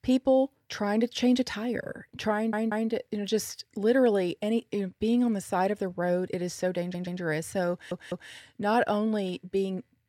People trying to change a tire, trying to, you know, just literally any you know, being on the side of the road, it is so dangerous. So, not only being,